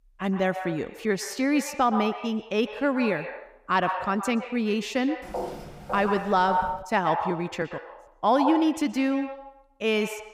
i'm there for you if you're serious about making a career out of content creation i would love to help you reach your goal all you need to do is